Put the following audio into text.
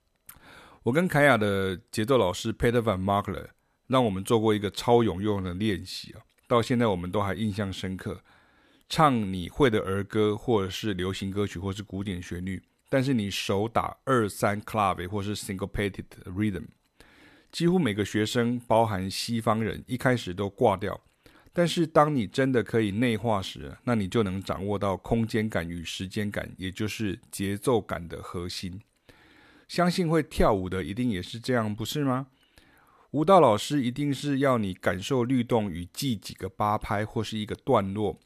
。我跟凯雅的节奏老师 Peter Van Markler。让我们做过一个超有用的练习啊，到现在我们都还印象深刻。唱你会的儿歌，或者是流行歌曲，或是古典旋律，但是你手打二三 clave 或是 s i n g l e p a t e d rhythm，几乎每个学生，包含西方人，一开始都挂掉。但是当你真的可以内化时，那你就能掌握到空间感与时间感，也就是节奏感的核心。相信会跳舞的一定也是这样，不是吗？舞蹈老师一定是要你感受律动与记几个八拍，或是一个段落